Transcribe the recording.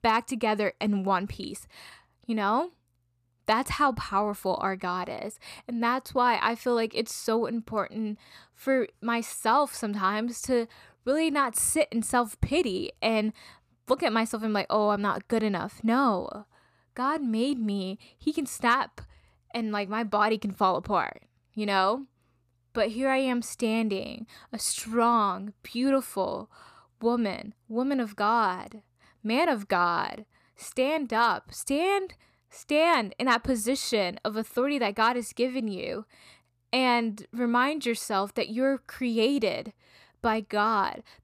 back together in one piece you know that's how powerful our God is. And that's why I feel like it's so important for myself sometimes to really not sit in self-pity and look at myself and be like, oh I'm not good enough. No, God made me. He can snap and like my body can fall apart, you know? But here I am standing, a strong, beautiful woman, woman of God, man of God. Stand up, stand. Stand in that position of authority that God has given you, and remind yourself that you're created by God,